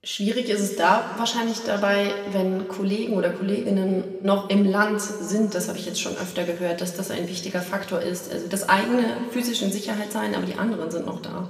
Schwierig ist es da wahrscheinlich dabei, wenn Kollegen oder Kolleginnen noch im Land sind. Das habe ich jetzt schon öfter gehört, dass das ein wichtiger Faktor ist. Also das eigene physisch in Sicherheit sein, aber die anderen sind noch da.